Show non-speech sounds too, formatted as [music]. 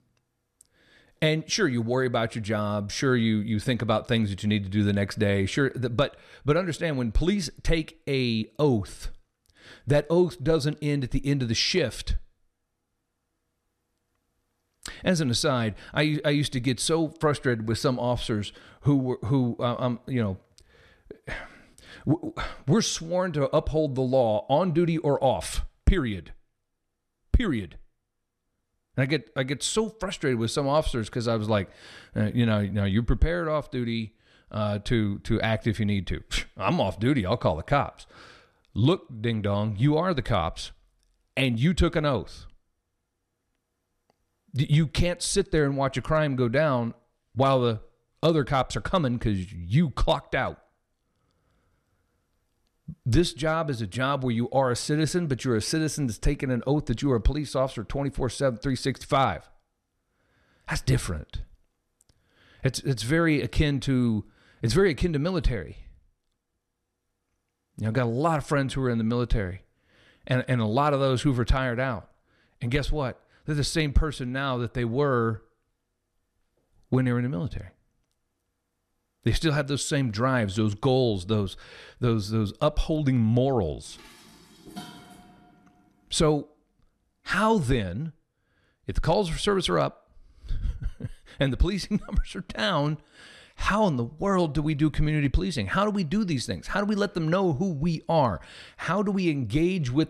and sure you worry about your job, sure you you think about things that you need to do the next day, sure but but understand when police take a oath, that oath doesn't end at the end of the shift. As an aside, I, I used to get so frustrated with some officers who were, who um you know, [sighs] we're sworn to uphold the law on duty or off period period and i get i get so frustrated with some officers cuz i was like uh, you know you know you prepared off duty uh, to to act if you need to i'm off duty i'll call the cops look ding dong you are the cops and you took an oath you can't sit there and watch a crime go down while the other cops are coming cuz you clocked out this job is a job where you are a citizen, but you're a citizen that's taken an oath that you are a police officer 24 7, 365. That's different. It's it's very akin to it's very akin to military. You know, I've got a lot of friends who are in the military and, and a lot of those who've retired out. And guess what? They're the same person now that they were when they were in the military. They still have those same drives, those goals, those those those upholding morals. So how then, if the calls for service are up [laughs] and the policing numbers are down, how in the world do we do community policing? How do we do these things? How do we let them know who we are? How do we engage